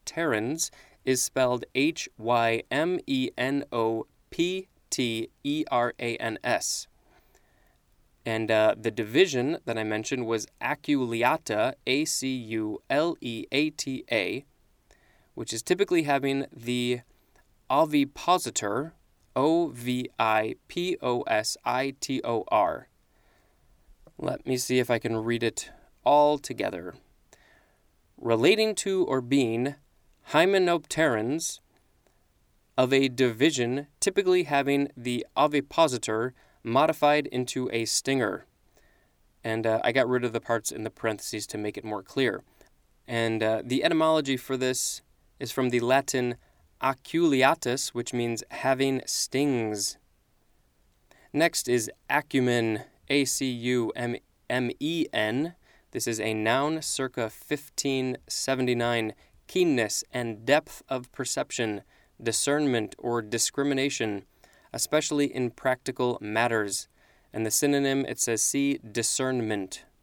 is spelled H Y M E N O P T E R A N S. And uh, the division that I mentioned was aculeata, A C U L E A T A, which is typically having the ovipositor, O V I P O S I T O R. Let me see if I can read it all together. Relating to or being hymenopterans. Of a division, typically having the ovipositor modified into a stinger. And uh, I got rid of the parts in the parentheses to make it more clear. And uh, the etymology for this is from the Latin aculeatus, which means having stings. Next is acumen, A C U M E N. This is a noun circa 1579. Keenness and depth of perception. Discernment or discrimination, especially in practical matters. And the synonym, it says, see, discernment.